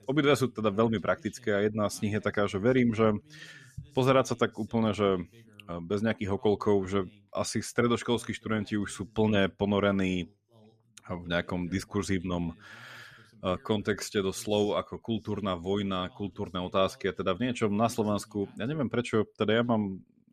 obidve sú teda veľmi praktické a jedna z nich je taká, že verím, že pozerať sa tak úplne, že bez nejakých okolkov, že asi stredoškolskí študenti už sú plne ponorení v nejakom diskurzívnom kontexte do slov ako kultúrna vojna, kultúrne otázky a teda v niečom na Slovensku. Ja neviem prečo, teda ja mám